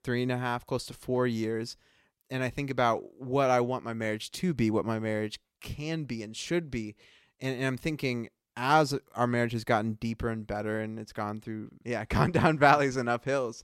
three and a half, close to four years. And I think about what I want my marriage to be, what my marriage can be, and should be. And, and I'm thinking as our marriage has gotten deeper and better, and it's gone through yeah, gone down valleys and up hills.